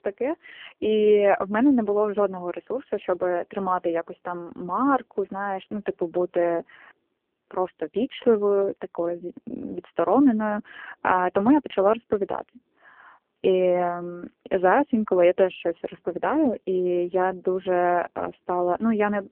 таке. І в мене не було жодного ресурсу, щоб тримати якось там марку, знаєш, ну, типу, бути. Просто вічливою, такою відстороненою. А, тому я почала розповідати. І, і зараз інколи я теж щось розповідаю, і я дуже стала. Ну, я не